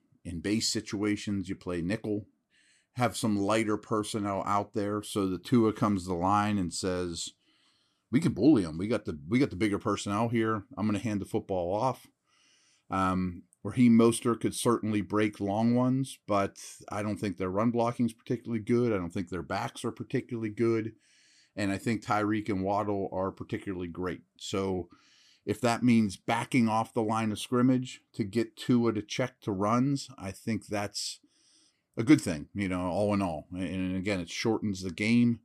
in base situations you play nickel. Have some lighter personnel out there so the Tua comes to the line and says, "We can bully them. We got the we got the bigger personnel here. I'm going to hand the football off." where um, he moster could certainly break long ones but i don't think their run blocking is particularly good i don't think their backs are particularly good and i think tyreek and waddle are particularly great so if that means backing off the line of scrimmage to get Tua to a check to runs i think that's a good thing you know all in all and again it shortens the game